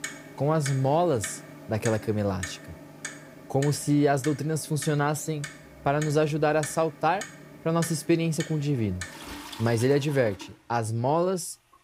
com as molas daquela cama elástica como se as doutrinas funcionassem. Para nos ajudar a saltar para a nossa experiência com o divino. Mas ele adverte: as molas